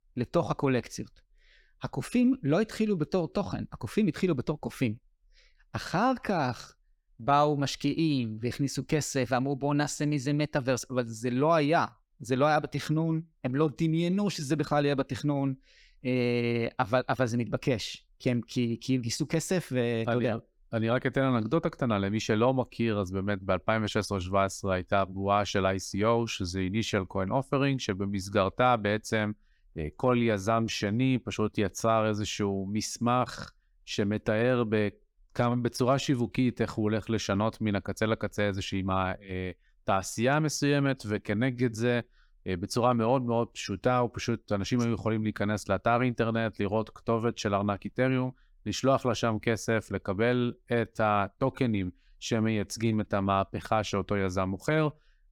לתוך הקולקציות. הקופים לא התחילו בתור תוכן, הקופים התחילו בתור קופים. אחר כך באו משקיעים והכניסו כסף ואמרו בואו נעשה מזה metaverse, אבל זה לא היה, זה לא היה בתכנון, הם לא דמיינו שזה בכלל יהיה בתכנון, אבל, אבל זה מתבקש, כי הם כניסו כסף ואתה יודע. אני, אני רק אתן אנקדוטה קטנה למי שלא מכיר, אז באמת ב-2016-2017 הייתה פגועה של ICO, שזה אינישל כהן אופרינג, שבמסגרתה בעצם... כל יזם שני פשוט יצר איזשהו מסמך שמתאר בצורה שיווקית איך הוא הולך לשנות מן הקצה לקצה איזושהי מה, אה, תעשייה מסוימת וכנגד זה אה, בצורה מאוד מאוד פשוטה, הוא פשוט אנשים ש... היו יכולים להיכנס לאתר אינטרנט, לראות כתובת של ארנק קיטריום, לשלוח לשם כסף לקבל את הטוקנים שמייצגים את המהפכה שאותו יזם מוכר.